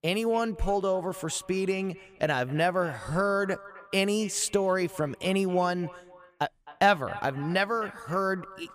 anyone pulled over for speeding. And I've never heard any story from anyone uh, ever. I've never heard